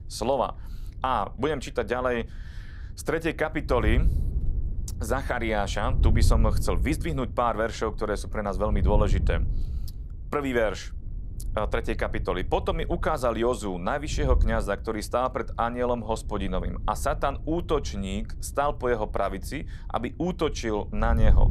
slova. A budem čítať ďalej z 3. kapitoly Zachariáša. Tu by som chcel vyzdvihnúť pár veršov, ktoré sú pre nás veľmi dôležité. Prvý verš 3. kapitoly. Potom mi ukázal Jozú, najvyššieho kniaza, ktorý stál pred anielom hospodinovým. A Satan útočník stál po jeho pravici, aby útočil na neho.